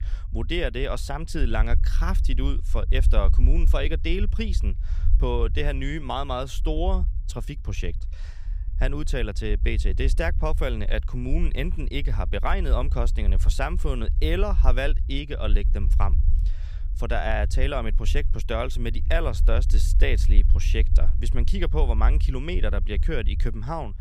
vurderer det og samtidig langer kraftigt ud efter kommunen for ikke at dele prisen på det her nye, meget, meget store trafikprojekt. Han udtaler til BT, det er stærkt påfaldende, at kommunen enten ikke har beregnet omkostningerne for samfundet, eller har valgt ikke at lægge dem frem. For der er tale om et projekt på størrelse med de allerstørste statslige projekter. Hvis man kigger på, hvor mange kilometer, der bliver kørt i København,